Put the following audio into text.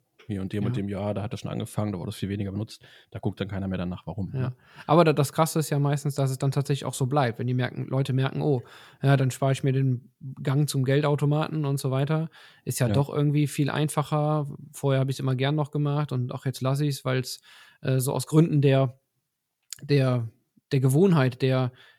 Hier und dem mit ja. dem, ja, da hat er schon angefangen, da wurde es viel weniger benutzt, da guckt dann keiner mehr danach, warum. Ja. Aber das krasse ist ja meistens, dass es dann tatsächlich auch so bleibt, wenn die merken, Leute merken, oh, ja, dann spare ich mir den Gang zum Geldautomaten und so weiter. Ist ja, ja. doch irgendwie viel einfacher. Vorher habe ich es immer gern noch gemacht und auch jetzt lasse ich es, weil es äh, so aus Gründen der, der, der Gewohnheit der,